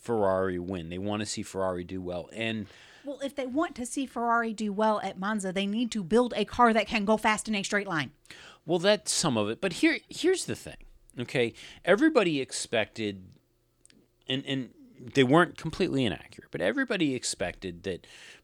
Ferrari win. They want to see Ferrari do well. And well, if they want to see Ferrari do well at Monza, they need to build a car that can go fast in a straight line. Well, that's some of it. But here here's the thing. Okay? Everybody expected and and they weren't completely inaccurate, but everybody expected that